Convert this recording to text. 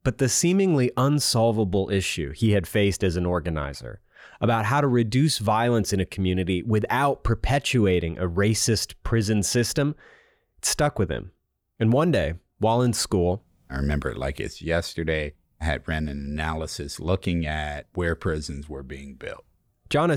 but the seemingly unsolvable issue he had faced as an organizer, about how to reduce violence in a community without perpetuating a racist prison system, stuck with him. And one day, while in school, I remember like it's yesterday, had ran an analysis looking at where prisons were being built. John